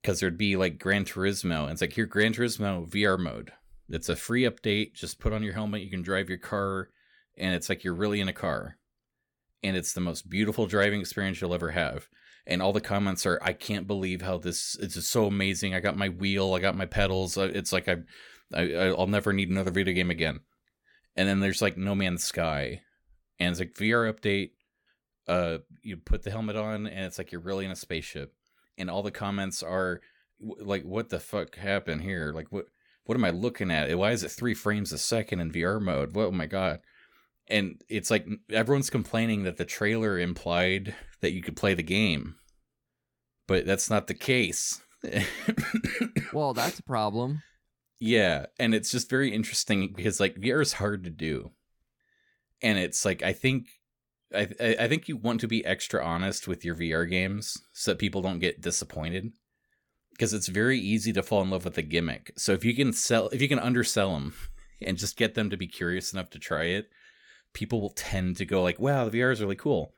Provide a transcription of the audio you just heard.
there'd be like Grand Turismo, and it's like, "Here, Gran Turismo VR mode. It's a free update. Just put on your helmet. You can drive your car, and it's like you're really in a car, and it's the most beautiful driving experience you'll ever have." And all the comments are, "I can't believe how this is so amazing. I got my wheel. I got my pedals. It's like I, I, I'll never need another video game again." and then there's like no man's sky and it's like vr update uh you put the helmet on and it's like you're really in a spaceship and all the comments are w- like what the fuck happened here like what what am i looking at why is it three frames a second in vr mode what oh my god and it's like everyone's complaining that the trailer implied that you could play the game but that's not the case well that's a problem yeah, and it's just very interesting because like VR is hard to do, and it's like I think, I th- I think you want to be extra honest with your VR games so that people don't get disappointed, because it's very easy to fall in love with a gimmick. So if you can sell, if you can undersell them, and just get them to be curious enough to try it, people will tend to go like, "Wow, the VR is really cool,"